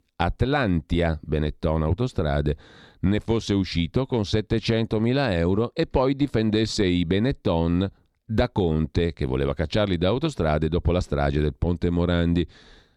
Atlantia Benetton Autostrade, ne fosse uscito con 700.000 euro e poi difendesse i Benetton da Conte che voleva cacciarli da autostrade dopo la strage del Ponte Morandi.